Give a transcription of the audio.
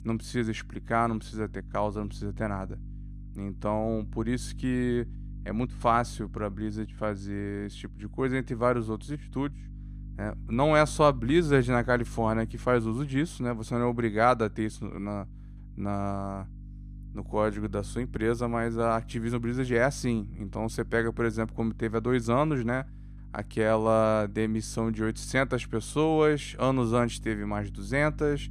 não precisa explicar, não precisa ter causa, não precisa ter nada. Então, por isso que é muito fácil para a Blizzard fazer esse tipo de coisa, entre vários outros estúdios. É, não é só a Blizzard na Califórnia que faz uso disso, né? você não é obrigado a ter isso na, na, no código da sua empresa, mas a Activision Blizzard é assim. Então você pega, por exemplo, como teve há dois anos, né? aquela demissão de 800 pessoas, anos antes teve mais de 200,